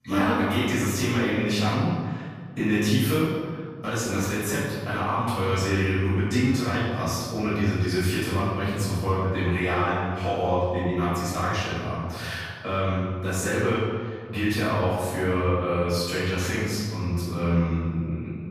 Man, ja. man geht dieses Thema eben nicht an in der Tiefe weil es in das Rezept einer Abenteuerserie nur bedingt reinpasst, ohne diese, diese vierte Wand brechen zu wollen, mit dem realen Horror, den die Nazis dargestellt haben. Ähm, dasselbe gilt ja auch für äh, Stranger Things. Und ähm,